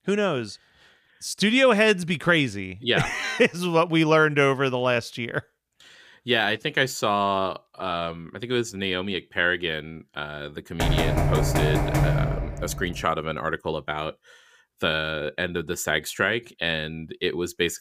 who knows? Studio heads be crazy. Yeah. is what we learned over the last year yeah i think i saw um, i think it was naomi Perrigan, uh the comedian posted um, a screenshot of an article about the end of the sag strike and it was